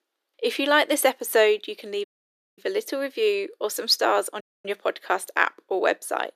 If you like this episode, you can leave a little review or some stars on your podcast app or